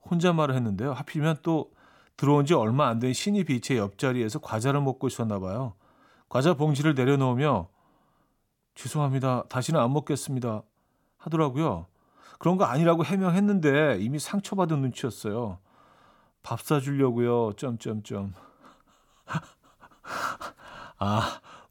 혼자 말을 했는데요. 하필이면 또 들어온 지 얼마 안된 신이 빛의 옆자리에서 과자를 먹고 있었나 봐요. 과자 봉지를 내려놓으며 죄송합니다. 다시는 안 먹겠습니다. 하더라고요. 그런 거 아니라고 해명했는데 이미 상처받은 눈치였어요. 밥 사주려고요. 점점점.